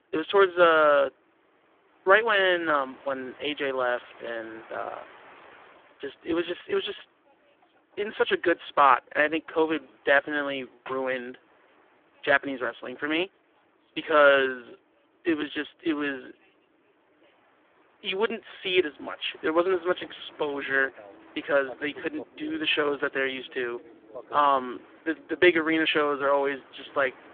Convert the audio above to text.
it was towards uh right when um when aj left and uh just it was just it was just in such a good spot and i think covid mm-hmm. definitely ruined japanese wrestling for me because it was just it was you wouldn't see it as much it wasn't as much exposure because they couldn't do the shows that they're used to um the the big arena shows are always just like